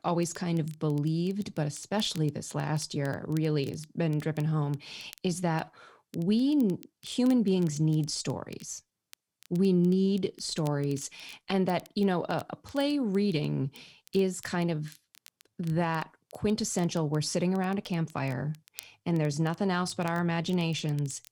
always kind of believed, but especially this last year really has been driven home is that we human beings need stories. We need stories, and that you know, a, a play reading is kind of that quintessential. We're sitting around a campfire, and there's nothing else but our imaginations.